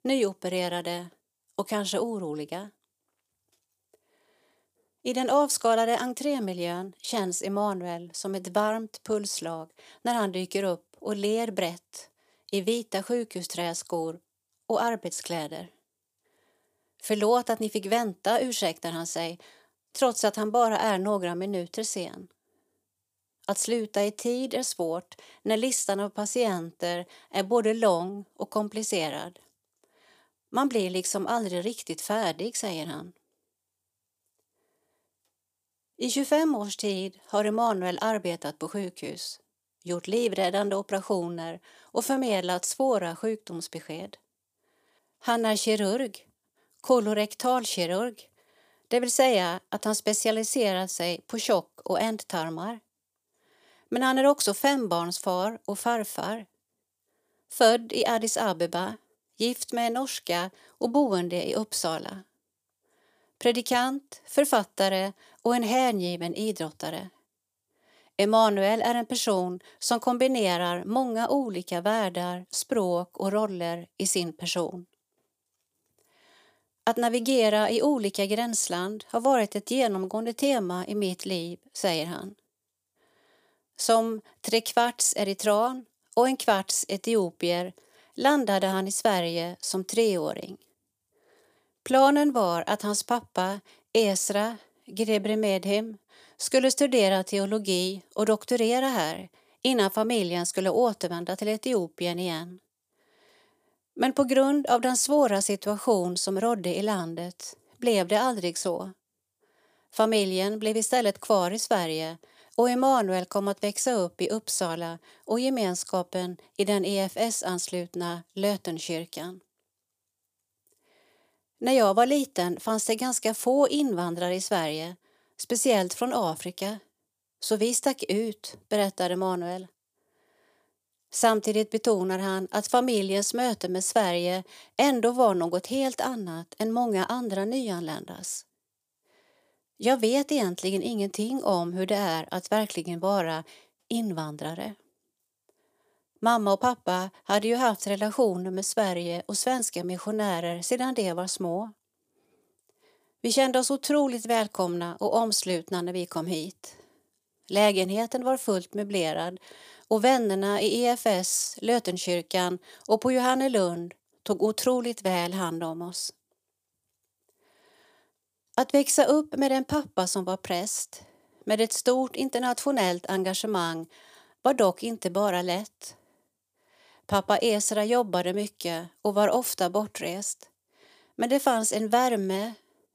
nyopererade och kanske oroliga. I den avskalade entrémiljön känns Emanuel som ett varmt pulsslag när han dyker upp och ler brett i vita sjukhusträskor och arbetskläder. Förlåt att ni fick vänta, ursäktar han sig trots att han bara är några minuter sen. Att sluta i tid är svårt när listan av patienter är både lång och komplicerad. Man blir liksom aldrig riktigt färdig, säger han. I 25 års tid har Emanuel arbetat på sjukhus gjort livräddande operationer och förmedlat svåra sjukdomsbesked. Han är kirurg, kolorektalkirurg det vill säga att han specialiserat sig på tjock och ändtarmar. Men han är också far och farfar, född i Addis Abeba gift med en norska och boende i Uppsala. Predikant, författare och en hängiven idrottare. Emanuel är en person som kombinerar många olika världar, språk och roller i sin person. Att navigera i olika gränsland har varit ett genomgående tema i mitt liv, säger han. Som tre kvarts eritran och en kvarts etiopier landade han i Sverige som treåring. Planen var att hans pappa Esra him, skulle studera teologi och doktorera här innan familjen skulle återvända till Etiopien igen. Men på grund av den svåra situation som rådde i landet blev det aldrig så. Familjen blev istället kvar i Sverige och Emanuel kom att växa upp i Uppsala och gemenskapen i den EFS-anslutna Lötenkyrkan. När jag var liten fanns det ganska få invandrare i Sverige speciellt från Afrika, så vi stack ut, berättade Emanuel. Samtidigt betonar han att familjens möte med Sverige ändå var något helt annat än många andra nyanländas. Jag vet egentligen ingenting om hur det är att verkligen vara invandrare. Mamma och pappa hade ju haft relationer med Sverige och svenska missionärer sedan de var små. Vi kände oss otroligt välkomna och omslutna när vi kom hit. Lägenheten var fullt möblerad och vännerna i EFS, Lötenkyrkan och på Johanne Lund tog otroligt väl hand om oss. Att växa upp med en pappa som var präst med ett stort internationellt engagemang var dock inte bara lätt. Pappa Esra jobbade mycket och var ofta bortrest men det fanns en värme,